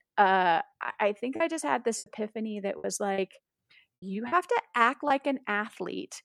uh i, I think i just had this epiphany that was like you have to act like an athlete,